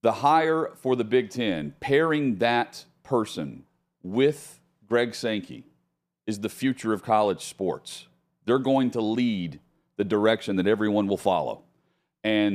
The hire for the Big Ten, pairing that person with Greg Sankey, is the future of college sports. They're going to lead the direction that everyone will follow.